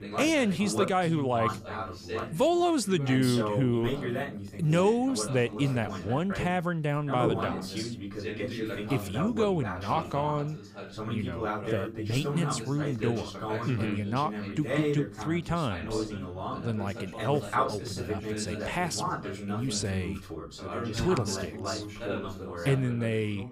and he's the guy who like volo's the dude who knows that in that one tavern down by the docks, if you go and knock on you know the maintenance room door mm-hmm. and you knock do doo do three times, then like an elf will open it up and say password and you say Twiddlesticks and then they